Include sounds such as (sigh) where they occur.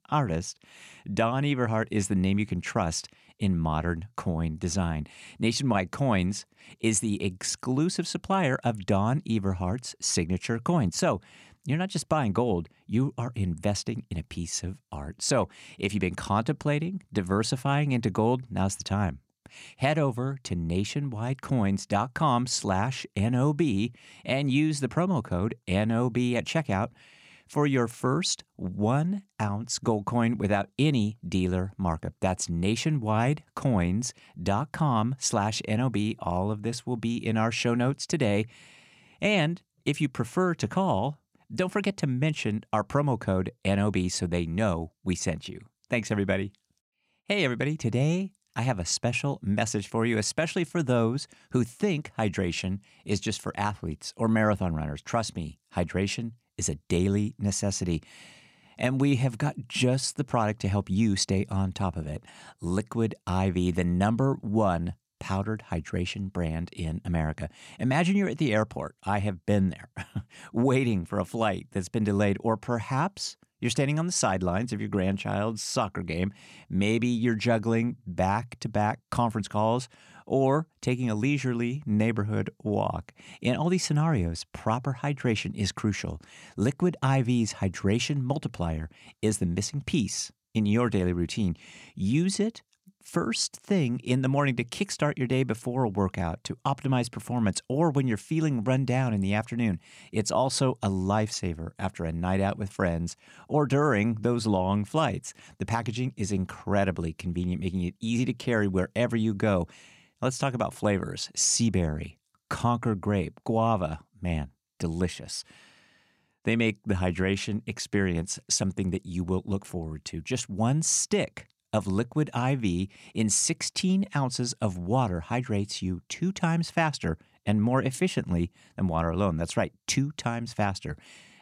artist. Don Everhart is the name you can trust in modern coin design. Nationwide Coins is the exclusive supplier of Don Everhart's signature coins. So. You're not just buying gold; you are investing in a piece of art. So, if you've been contemplating diversifying into gold, now's the time. Head over to NationwideCoins.com/nob and use the promo code N O B at checkout for your first one ounce gold coin without any dealer markup. That's NationwideCoins.com/nob. All of this will be in our show notes today, and if you prefer to call. Don't forget to mention our promo code NOB so they know we sent you. Thanks everybody. Hey everybody, today I have a special message for you, especially for those who think hydration is just for athletes or marathon runners. Trust me, hydration is a daily necessity and we have got just the product to help you stay on top of it. Liquid IV, the number 1 Powdered hydration brand in America. Imagine you're at the airport. I have been there, (laughs) waiting for a flight that's been delayed, or perhaps you're standing on the sidelines of your grandchild's soccer game. Maybe you're juggling back to back conference calls or taking a leisurely neighborhood walk. In all these scenarios, proper hydration is crucial. Liquid IV's hydration multiplier is the missing piece in your daily routine. Use it. First thing in the morning to kickstart your day before a workout to optimize performance or when you're feeling run down in the afternoon. It's also a lifesaver after a night out with friends or during those long flights. The packaging is incredibly convenient, making it easy to carry wherever you go. Let's talk about flavors. Sea berry, conquer grape, guava, man, delicious. They make the hydration experience something that you will look forward to. Just one stick. Of liquid IV in 16 ounces of water hydrates you two times faster and more efficiently than water alone. That's right, two times faster.